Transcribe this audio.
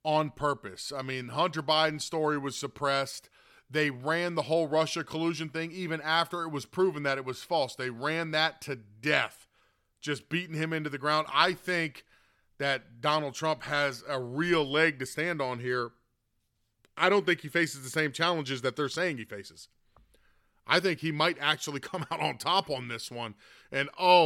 on purpose. I mean, Hunter Biden's story was suppressed. They ran the whole Russia collusion thing, even after it was proven that it was false. They ran that to death, just beating him into the ground. I think that Donald Trump has a real leg to stand on here. I don't think he faces the same challenges that they're saying he faces. I think he might actually come out on top on this one. And